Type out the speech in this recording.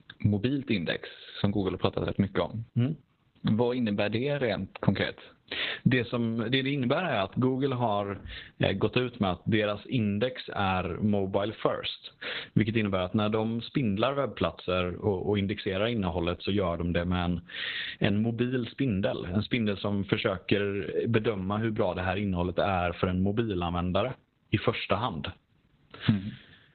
Mobilt Index som Google har pratat rätt mycket om. Mm. Vad innebär det rent konkret? Det, som, det det innebär är att Google har eh, gått ut med att deras index är Mobile First. Vilket innebär att när de spindlar webbplatser och, och indexerar innehållet så gör de det med en, en mobil spindel. En spindel som försöker bedöma hur bra det här innehållet är för en mobilanvändare i första hand. Mm.